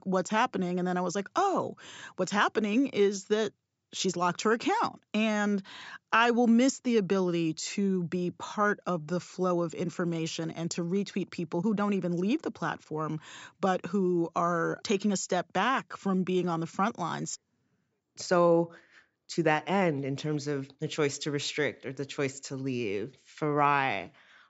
what's happening and then I was like oh what's happening is that she's locked her account and I will miss the ability to be part of the flow of information and to retweet people who don't even leave the platform but who are taking a step back from being on the front lines so to that end in terms of the choice to restrict or the choice to leave. Farai,